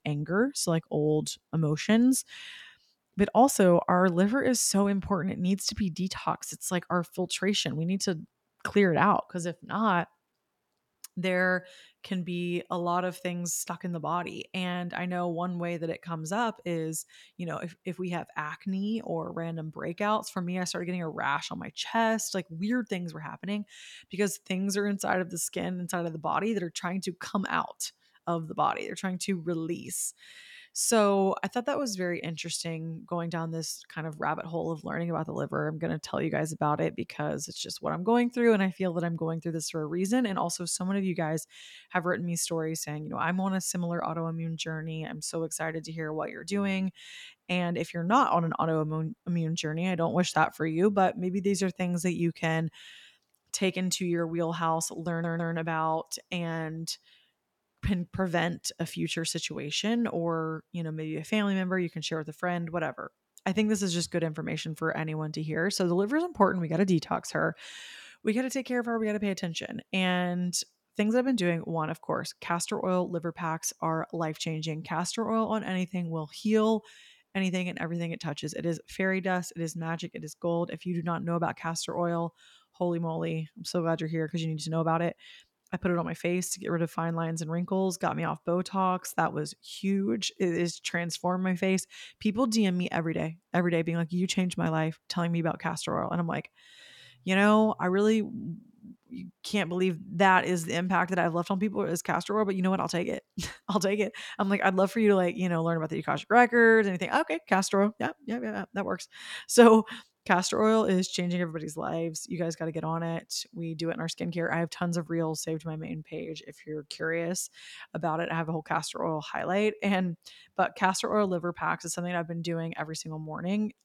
anger, so like old emotions but also our liver is so important it needs to be detoxed it's like our filtration we need to clear it out because if not there can be a lot of things stuck in the body and i know one way that it comes up is you know if, if we have acne or random breakouts for me i started getting a rash on my chest like weird things were happening because things are inside of the skin inside of the body that are trying to come out of the body they're trying to release so, I thought that was very interesting going down this kind of rabbit hole of learning about the liver. I'm going to tell you guys about it because it's just what I'm going through. And I feel that I'm going through this for a reason. And also, so many of you guys have written me stories saying, you know, I'm on a similar autoimmune journey. I'm so excited to hear what you're doing. And if you're not on an autoimmune journey, I don't wish that for you. But maybe these are things that you can take into your wheelhouse, learn about, and can prevent a future situation or you know maybe a family member you can share with a friend whatever. I think this is just good information for anyone to hear. So the liver is important, we got to detox her. We got to take care of her, we got to pay attention. And things I've been doing one of course, castor oil liver packs are life changing. Castor oil on anything will heal anything and everything it touches. It is fairy dust, it is magic, it is gold. If you do not know about castor oil, holy moly, I'm so glad you're here because you need to know about it. I put it on my face to get rid of fine lines and wrinkles, got me off Botox. That was huge. It is transformed my face. People DM me every day, every day being like, you changed my life, telling me about castor oil. And I'm like, you know, I really can't believe that is the impact that I've left on people is castor oil. But you know what? I'll take it. I'll take it. I'm like, I'd love for you to like, you know, learn about the Akashic Records, anything. Oh, okay, castor oil. Yeah, yeah, yeah, that works. So castor oil is changing everybody's lives you guys got to get on it we do it in our skincare i have tons of reels saved to my main page if you're curious about it i have a whole castor oil highlight and but castor oil liver packs is something i've been doing every single morning